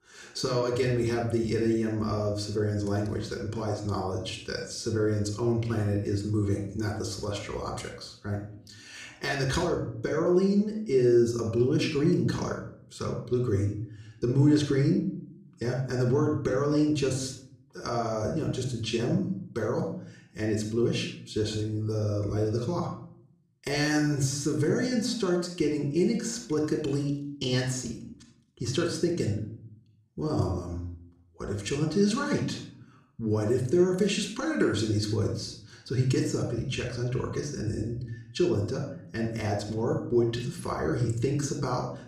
So again, we have the idiom of Severian's language that implies knowledge that Severian's own planet is moving, not the celestial objects, right? And the color barreling is a bluish green color, so blue green. The moon is green. Yeah. And the word barreling just, uh, you know, just a gem barrel and it's bluish suggesting the light of the claw and Severian starts getting inexplicably antsy he starts thinking well um, what if Chilenta is right what if there are vicious predators in these woods so he gets up and he checks on Dorcas and then Jalinta and adds more wood to the fire he thinks about